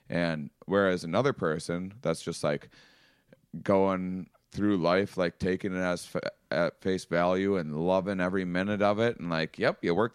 and whereas another person that's just like going through life, like taking it as fa- at face value and loving every minute of it, and like, yep, you work